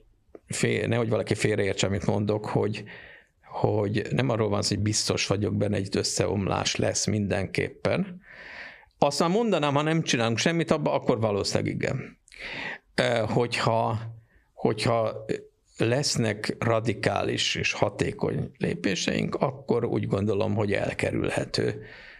félre, valaki fére amit mondok, hogy, hogy, nem arról van szó, hogy biztos vagyok benne, egy összeomlás lesz mindenképpen. Azt mondanám, ha nem csinálunk semmit, abban, akkor valószínűleg igen. Ö, hogyha, hogyha, lesznek radikális és hatékony lépéseink, akkor úgy gondolom, hogy elkerülhető.